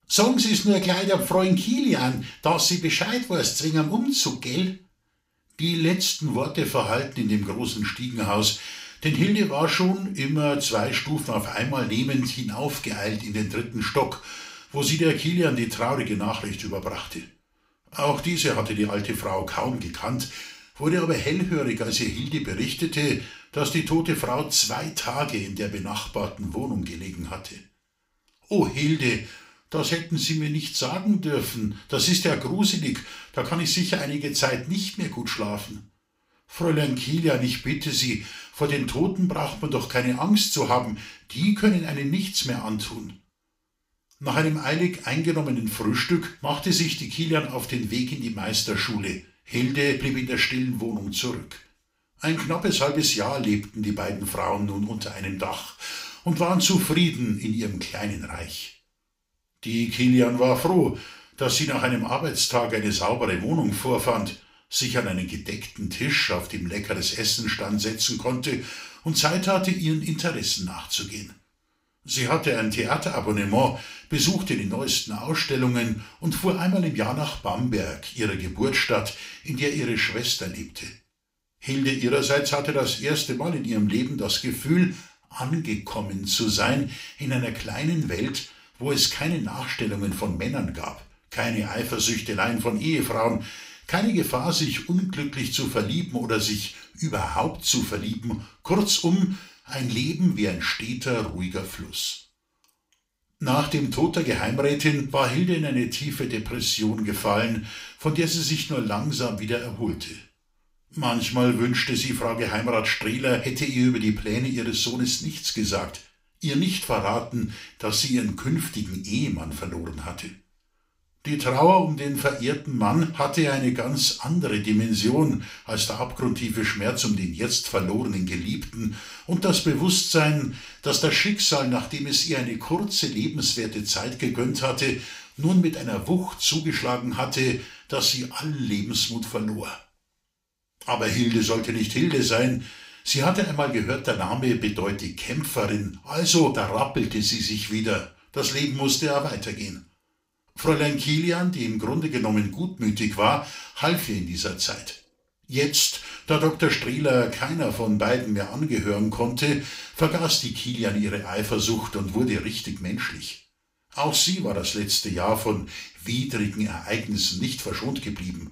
Sagen ist nur gleich am Freund Kilian, dass sie Bescheid weiß, zwing am Umzug, gell? Die letzten Worte verhalten in dem großen Stiegenhaus, denn Hilde war schon immer zwei Stufen auf einmal nehmend hinaufgeeilt in den dritten Stock, wo sie der Kilian die traurige Nachricht überbrachte. Auch diese hatte die alte Frau kaum gekannt. Wurde aber hellhörig, als ihr Hilde berichtete, dass die tote Frau zwei Tage in der benachbarten Wohnung gelegen hatte. Oh, Hilde, das hätten Sie mir nicht sagen dürfen. Das ist ja gruselig. Da kann ich sicher einige Zeit nicht mehr gut schlafen. Fräulein Kilian, ich bitte Sie, vor den Toten braucht man doch keine Angst zu haben. Die können einem nichts mehr antun. Nach einem eilig eingenommenen Frühstück machte sich die Kilian auf den Weg in die Meisterschule. Hilde blieb in der stillen Wohnung zurück. Ein knappes halbes Jahr lebten die beiden Frauen nun unter einem Dach und waren zufrieden in ihrem kleinen Reich. Die Kilian war froh, dass sie nach einem Arbeitstag eine saubere Wohnung vorfand, sich an einen gedeckten Tisch, auf dem leckeres Essen stand, setzen konnte und Zeit hatte, ihren Interessen nachzugehen. Sie hatte ein Theaterabonnement, besuchte die neuesten Ausstellungen und fuhr einmal im Jahr nach Bamberg, ihre Geburtsstadt, in der ihre Schwester lebte. Hilde ihrerseits hatte das erste Mal in ihrem Leben das Gefühl, angekommen zu sein in einer kleinen Welt, wo es keine Nachstellungen von Männern gab. Keine Eifersüchteleien von Ehefrauen, keine Gefahr, sich unglücklich zu verlieben oder sich überhaupt zu verlieben, kurzum ein Leben wie ein steter, ruhiger Fluss. Nach dem Tod der Geheimrätin war Hilde in eine tiefe Depression gefallen, von der sie sich nur langsam wieder erholte. Manchmal wünschte sie, Frau Geheimrat Strehler hätte ihr über die Pläne ihres Sohnes nichts gesagt, ihr nicht verraten, dass sie ihren künftigen Ehemann verloren hatte. Die Trauer um den verehrten Mann hatte eine ganz andere Dimension als der abgrundtiefe Schmerz um den jetzt verlorenen Geliebten und das Bewusstsein, dass das Schicksal, nachdem es ihr eine kurze lebenswerte Zeit gegönnt hatte, nun mit einer Wucht zugeschlagen hatte, dass sie allen Lebensmut verlor. Aber Hilde sollte nicht Hilde sein, sie hatte einmal gehört, der Name bedeute Kämpferin, also da rappelte sie sich wieder, das Leben musste er weitergehen. Fräulein Kilian, die im Grunde genommen gutmütig war, half ihr in dieser Zeit. Jetzt, da Dr. Strehler keiner von beiden mehr angehören konnte, vergaß die Kilian ihre Eifersucht und wurde richtig menschlich. Auch sie war das letzte Jahr von widrigen Ereignissen nicht verschont geblieben.